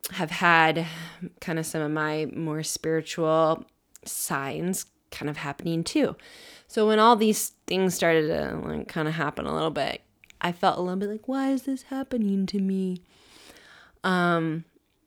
have had kind of some of my more spiritual signs kind of happening too so when all these things started to kind of happen a little bit i felt a little bit like why is this happening to me um